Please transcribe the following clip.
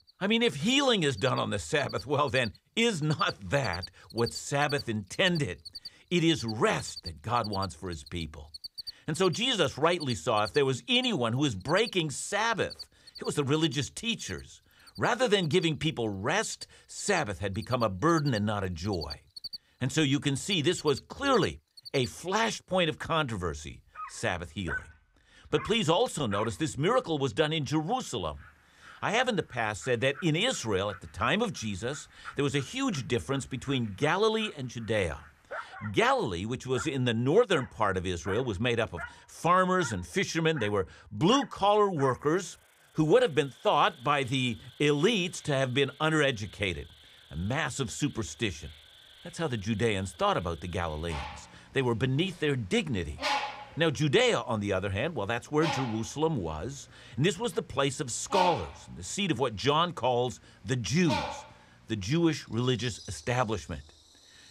I mean, if healing is done on the Sabbath, well, then is not that what Sabbath intended? It is rest that God wants for his people. And so Jesus rightly saw if there was anyone who was breaking Sabbath, it was the religious teachers. Rather than giving people rest, Sabbath had become a burden and not a joy. And so you can see this was clearly a flashpoint of controversy, Sabbath healing. But please also notice this miracle was done in Jerusalem. I have in the past said that in Israel at the time of Jesus, there was a huge difference between Galilee and Judea galilee which was in the northern part of israel was made up of farmers and fishermen they were blue collar workers who would have been thought by the elites to have been undereducated a mass of superstition that's how the judeans thought about the galileans they were beneath their dignity now judea on the other hand well that's where jerusalem was and this was the place of scholars the seat of what john calls the jews the jewish religious establishment